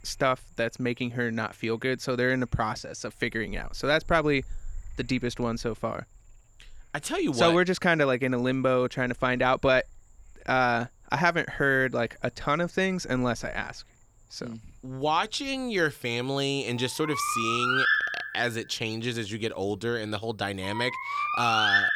stuff that's making her not feel good. So they're in the process of figuring out. So that's probably the deepest one so far. I tell you so what. So we're just kind of like in a limbo trying to find out. But uh, I haven't heard like a ton of things unless I ask. So watching your family and just sort of seeing as it changes as you get older and the whole dynamic uh